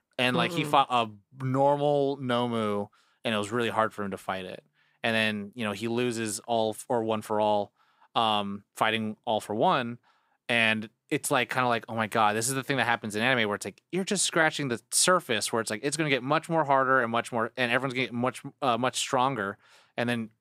and like mm-hmm. he fought a normal Nomu, and it was really hard for him to fight it. And then, you know, he loses all or one for all um, fighting all for one. And it's like, kind of like, oh my God, this is the thing that happens in anime where it's like, you're just scratching the surface, where it's like, it's going to get much more harder and much more, and everyone's getting much, uh, much stronger. And then